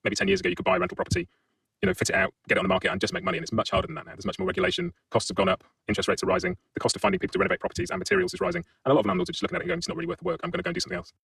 maybe 10 years ago you could buy a rental property, you know, fit it out, get it on the market and just make money. and it's much harder than that now. there's much more regulation. costs have gone up. interest rates are rising. the cost of finding people to renovate properties and materials is rising. and a lot of landlords are just looking at it and going, it's not really worth the work. i'm going to go and do something else